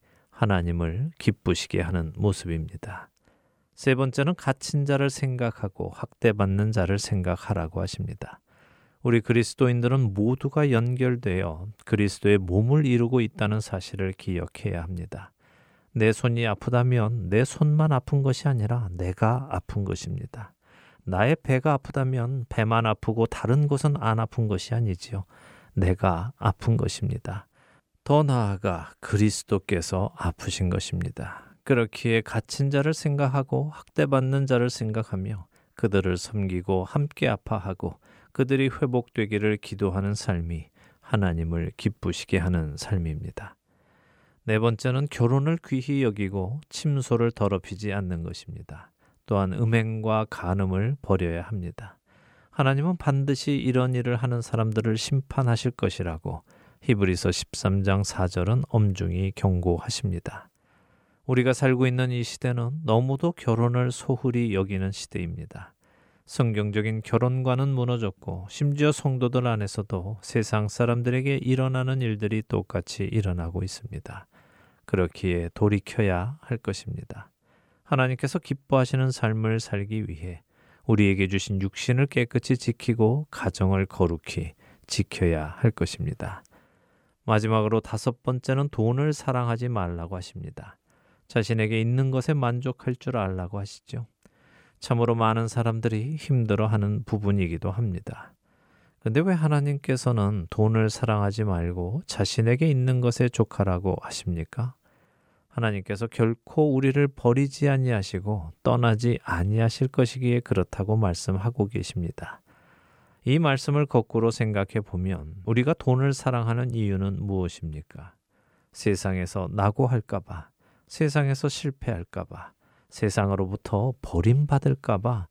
하나님을 기쁘시게 하는 모습입니다. 세 번째는 가친 자를 생각하고 확대 받는 자를 생각하라고 하십니다. 우리 그리스도인들은 모두가 연결되어 그리스도의 몸을 이루고 있다는 사실을 기억해야 합니다. 내 손이 아프다면 내 손만 아픈 것이 아니라 내가 아픈 것입니다. 나의 배가 아프다면 배만 아프고 다른 곳은 안 아픈 것이 아니지요. 내가 아픈 것입니다. 더 나아가 그리스도께서 아프신 것입니다. 그렇기에 갇힌 자를 생각하고 학대받는 자를 생각하며 그들을 섬기고 함께 아파하고 그들이 회복되기를 기도하는 삶이 하나님을 기쁘시게 하는 삶입니다. 네 번째는 결혼을 귀히 여기고 침소를 더럽히지 않는 것입니다. 또한 음행과 간음을 버려야 합니다. 하나님은 반드시 이런 일을 하는 사람들을 심판하실 것이라고 히브리서 13장 4절은 엄중히 경고하십니다. 우리가 살고 있는 이 시대는 너무도 결혼을 소홀히 여기는 시대입니다. 성경적인 결혼관은 무너졌고 심지어 성도들 안에서도 세상 사람들에게 일어나는 일들이 똑같이 일어나고 있습니다. 그렇기에 돌이켜야 할 것입니다. 하나님께서 기뻐하시는 삶을 살기 위해 우리에게 주신 육신을 깨끗이 지키고 가정을 거룩히 지켜야 할 것입니다. 마지막으로 다섯 번째는 돈을 사랑하지 말라고 하십니다. 자신에게 있는 것에 만족할 줄 알라고 하시죠. 참으로 많은 사람들이 힘들어하는 부분이기도 합니다. 근데 왜 하나님께서는 돈을 사랑하지 말고 자신에게 있는 것에 조카라고 하십니까? 하나님께서 결코 우리를 버리지 아니하시고 떠나지 아니하실 것이기에 그렇다고 말씀하고 계십니다. 이 말씀을 거꾸로 생각해 보면 우리가 돈을 사랑하는 이유는 무엇입니까? 세상에서 나고 할까 봐, 세상에서 실패할까 봐, 세상으로부터 버림받을까 봐